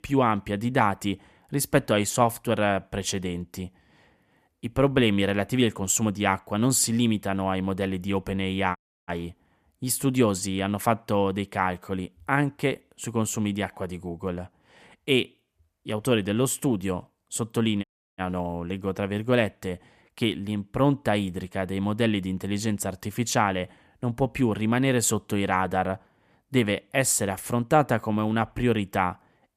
più ampia di dati rispetto ai software precedenti. I problemi relativi al consumo di acqua non si limitano ai modelli di OpenAI: gli studiosi hanno fatto dei calcoli anche sui consumi di acqua di Google. E gli autori dello studio sottolineano, leggo tra virgolette, che l'impronta idrica dei modelli di intelligenza artificiale non può più rimanere sotto i radar deve essere affrontata come una priorità